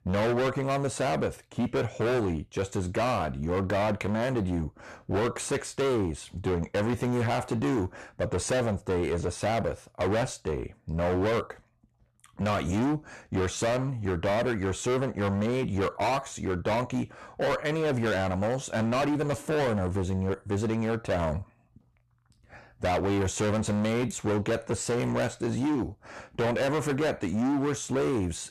No working on the Sabbath. Keep it holy, just as God, your God, commanded you. Work six days, doing everything you have to do, but the seventh day is a Sabbath, a rest day, no work. Not you, your son, your daughter, your servant, your maid, your ox, your donkey, or any of your animals, and not even the foreigner visiting your, visiting your town that way your servants and maids will get the same rest as you don't ever forget that you were slaves